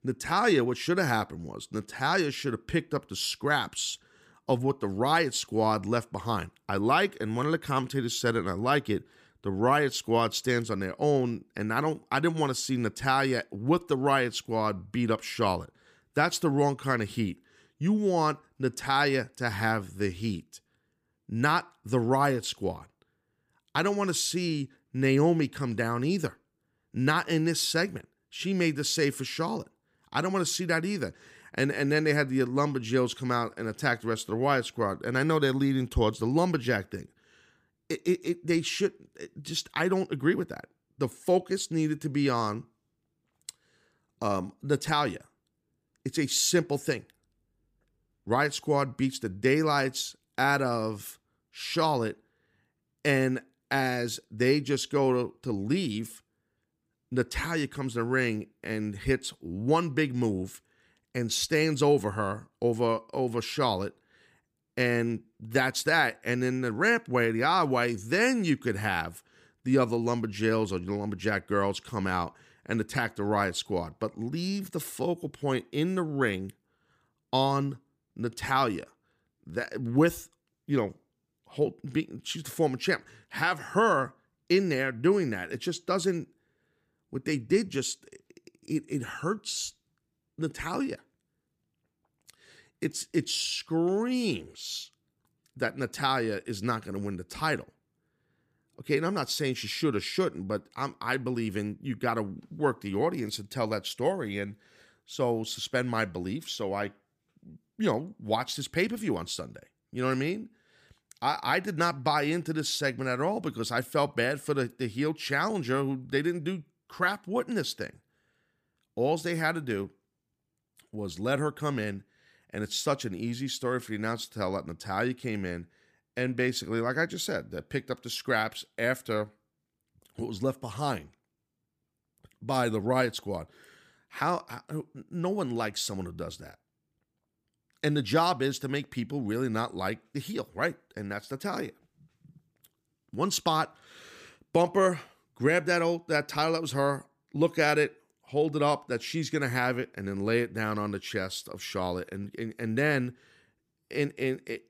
natalia what should have happened was natalia should have picked up the scraps. Of what the riot squad left behind. I like, and one of the commentators said it, and I like it, the riot squad stands on their own, and I don't I didn't want to see Natalia with the riot squad beat up Charlotte. That's the wrong kind of heat. You want Natalia to have the heat, not the riot squad. I don't want to see Naomi come down either. Not in this segment. She made the save for Charlotte. I don't want to see that either, and and then they had the lumberjills come out and attack the rest of the riot squad, and I know they're leading towards the lumberjack thing. It, it, it, they should it just I don't agree with that. The focus needed to be on um, Natalia. It's a simple thing. Riot squad beats the daylights out of Charlotte, and as they just go to, to leave natalia comes in the ring and hits one big move and stands over her over over charlotte and that's that and then the ramp way the odd way then you could have the other lumberjills or the lumberjack girls come out and attack the riot squad but leave the focal point in the ring on natalia that with you know hold being she's the former champ have her in there doing that it just doesn't what they did just it, it hurts natalia It's it screams that natalia is not going to win the title okay and i'm not saying she should or shouldn't but i am I believe in you gotta work the audience and tell that story and so suspend my belief so i you know watch this pay per view on sunday you know what i mean i i did not buy into this segment at all because i felt bad for the, the heel challenger who they didn't do crap witness this thing all they had to do was let her come in and it's such an easy story for the announcer to tell that Natalia came in and basically like I just said that picked up the scraps after what was left behind by the riot squad how I, no one likes someone who does that and the job is to make people really not like the heel right and that's Natalia one spot bumper grab that old that title that was her look at it hold it up that she's going to have it and then lay it down on the chest of charlotte and and, and then and and it,